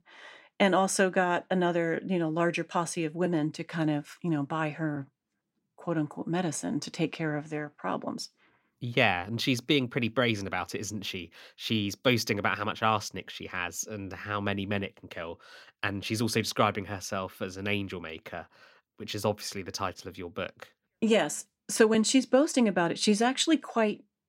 and also got another, you know, larger posse of women to kind of, you know, buy her quote-unquote medicine to take care of their problems. yeah, and she's being pretty brazen about it, isn't she? she's boasting about how much arsenic she has and how many men it can kill. and she's also describing herself as an angel maker, which is obviously the title of your book. Yes. So when she's boasting about it, she's actually quite